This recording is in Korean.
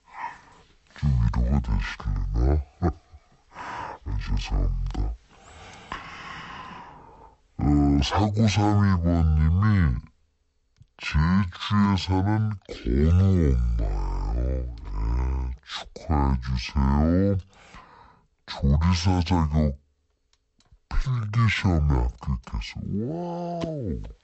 좀 위로가 되실려나? 아, 죄송합니다. 사구삼이 어, 번님이 제주에 사는 건우 엄마예요. 예, 축하해주세요. 조리사 자격 필기 시험에 합격해서 와우.